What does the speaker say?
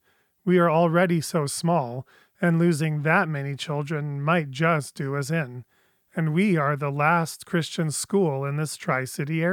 We are already so small, and losing that many children might just do us in. And we are the last Christian school in this Tri City